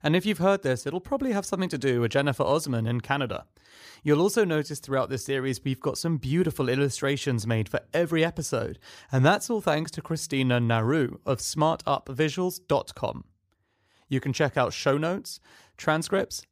And if you've heard this, it'll probably have something to do with Jennifer Osman in Canada. You'll also notice throughout this series, we've got some beautiful illustrations made for every episode. And that's all thanks to Christina Naru of smartupvisuals.com. You can check out show notes, transcripts,